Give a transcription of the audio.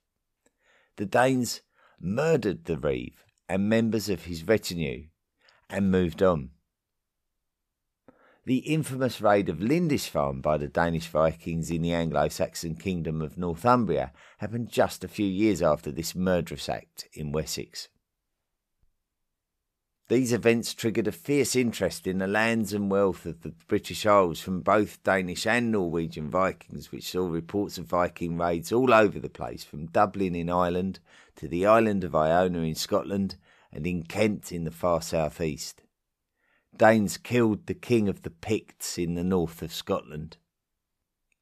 The Danes murdered the Reeve and members of his retinue and moved on. The infamous raid of Lindisfarne by the Danish Vikings in the Anglo Saxon Kingdom of Northumbria happened just a few years after this murderous act in Wessex. These events triggered a fierce interest in the lands and wealth of the British Isles from both Danish and Norwegian Vikings, which saw reports of Viking raids all over the place, from Dublin in Ireland to the island of Iona in Scotland and in Kent in the far south. East. Danes killed the King of the Picts in the north of Scotland.